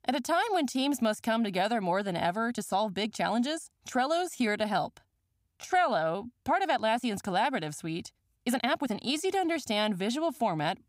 At a time when teams must come together more than ever to solve big challenges, Trello's here to help. Trello, part of Atlassian's collaborative suite, is an app with an easy to understand visual format